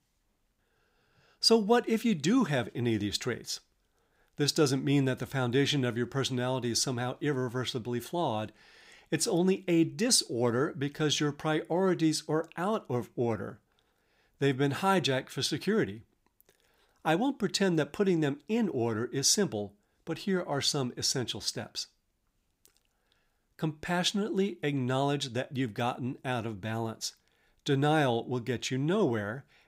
So, what if you do have any of these traits? This doesn't mean that the foundation of your personality is somehow irreversibly flawed. It's only a disorder because your priorities are out of order. They've been hijacked for security. I won't pretend that putting them in order is simple, but here are some essential steps. Compassionately acknowledge that you've gotten out of balance. Denial will get you nowhere,